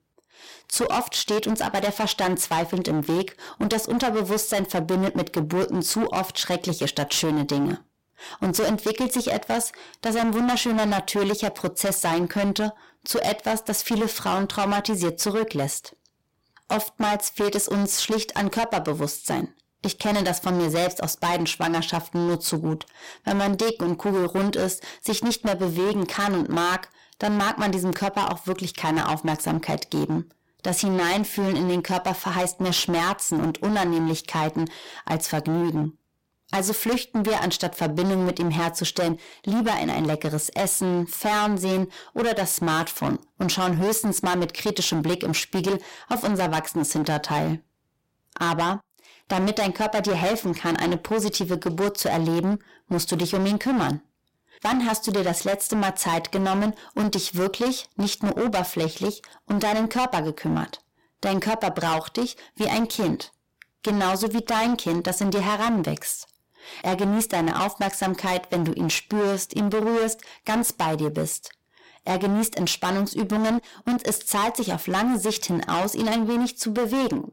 Zu oft steht uns aber der Verstand zweifelnd im Weg und das Unterbewusstsein verbindet mit Geburten zu oft schreckliche statt schöne Dinge. Und so entwickelt sich etwas, das ein wunderschöner natürlicher Prozess sein könnte, zu etwas, das viele Frauen traumatisiert zurücklässt. Oftmals fehlt es uns schlicht an Körperbewusstsein. Ich kenne das von mir selbst aus beiden Schwangerschaften nur zu gut. Wenn man dick und kugelrund ist, sich nicht mehr bewegen kann und mag, dann mag man diesem Körper auch wirklich keine Aufmerksamkeit geben. Das Hineinfühlen in den Körper verheißt mehr Schmerzen und Unannehmlichkeiten als Vergnügen. Also flüchten wir, anstatt Verbindung mit ihm herzustellen, lieber in ein leckeres Essen, Fernsehen oder das Smartphone und schauen höchstens mal mit kritischem Blick im Spiegel auf unser wachsendes Hinterteil. Aber damit dein Körper dir helfen kann, eine positive Geburt zu erleben, musst du dich um ihn kümmern. Wann hast du dir das letzte Mal Zeit genommen und dich wirklich, nicht nur oberflächlich, um deinen Körper gekümmert? Dein Körper braucht dich wie ein Kind. Genauso wie dein Kind, das in dir heranwächst. Er genießt deine Aufmerksamkeit, wenn du ihn spürst, ihn berührst, ganz bei dir bist. Er genießt Entspannungsübungen und es zahlt sich auf lange Sicht hinaus, ihn ein wenig zu bewegen,